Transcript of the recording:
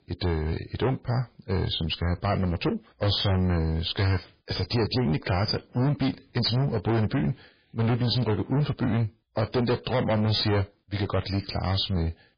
et, et ungt par, som skal have barn nummer to, og som skal have, altså de har, de har egentlig klaret sig uden bil indtil nu og boet i byen, men nu er det ligesom rykket uden for byen, og den der drøm om, at man siger, vi kan godt lige klare os med